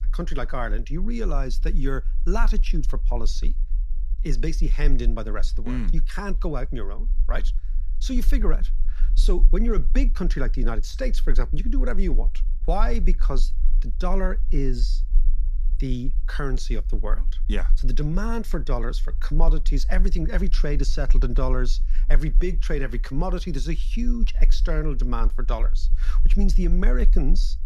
a country like Ireland, you realize that your latitude for policy is basically hemmed in by the rest of the world. Mm. You can't go out on your own, right? So you figure out. So when you're a big country like the United States, for example, you can do whatever you want. Why? Because the dollar is the currency of the world. Yeah. So the demand for dollars, for commodities, everything, every trade is settled in dollars. Every big trade, every commodity, there's a huge external demand for dollars, which means the Americans